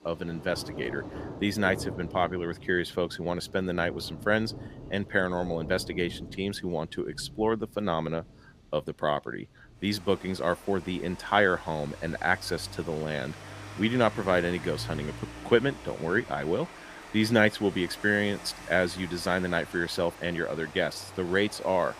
of an investigator. These nights have been popular with curious folks who want to spend the night with some friends and paranormal investigation teams who want to explore the phenomena of the property. These bookings are for the entire home and access to the land. We do not provide any ghost hunting equipment. Don't worry, I will. These nights will be experienced as you design the night for yourself and your other guests. The rates are: